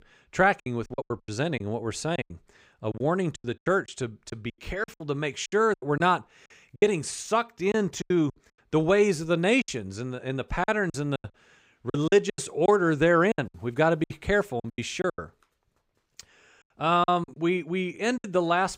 tracking with what we're presenting and what we're saying. A warning to the church to to be careful to make sure that we're not getting sucked into the ways of the nations and the, and the patterns and the religious order therein. We've got to be careful and be sure. Um, we, we ended the last